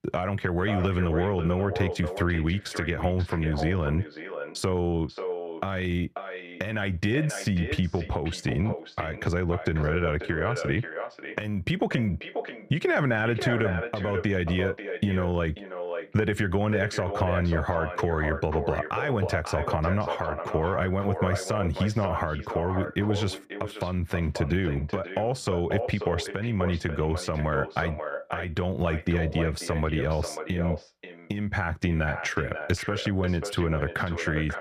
I don't care where you live in the world, nowhere takes you three weeks to get home from New Zealand. So I and I did see people posting because I, I looked and read it out of curiosity, and people can you can have an attitude of, about the idea, you know, like. That if you're going to ExileCon, you're hardcore, you're blah, blah, blah. I went to XLCon. I'm not hardcore. I went with my son. He's not hardcore. We, it was just a fun thing to do. But also, if people are spending money to go somewhere, I, I don't like the idea of somebody else Im- impacting that trip, especially when it's to another country